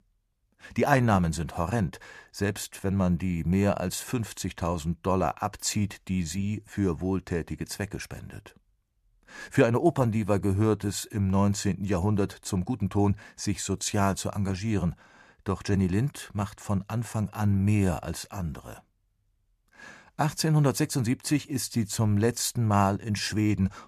Die Einnahmen sind horrend, selbst wenn man die mehr als fünfzigtausend Dollar abzieht, die sie für wohltätige Zwecke spendet. Für eine Operndiva gehört es im neunzehnten Jahrhundert zum guten Ton, sich sozial zu engagieren, doch Jenny Lind macht von Anfang an mehr als andere. 1876 ist sie zum letzten Mal in Schweden